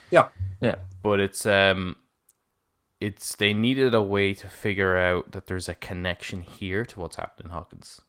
yeah, yeah. But it's um, it's they needed a way to figure out that there's a connection here to what's happening, Hawkins.